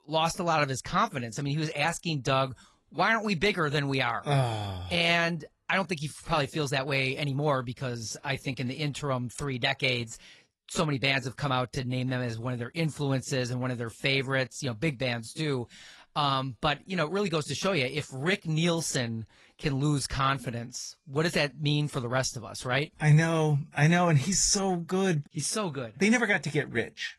lost a lot of his confidence. I mean, he was asking Doug, why aren't we bigger than we are? Oh. And I don't think he probably feels that way anymore because I think in the interim three decades, so many bands have come out to name them as one of their influences and one of their favorites. You know, big bands do. Um, but, you know, it really goes to show you if Rick Nielsen can lose confidence, what does that mean for the rest of us, right? I know. I know. And he's so good. He's so good. They never got to get rich,